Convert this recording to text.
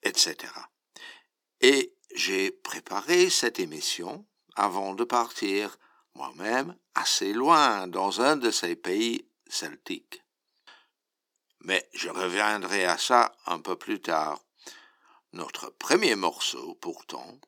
etc. Et j'ai préparé cette émission avant de partir moi-même assez loin dans un de ces pays celtiques. Mais je reviendrai à ça un peu plus tard. Notre premier morceau, pourtant,